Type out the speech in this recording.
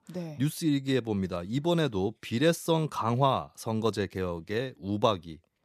네. 뉴스 일기에 봅니다. 이번에도 비례성 강화 선거제 개혁의 우박이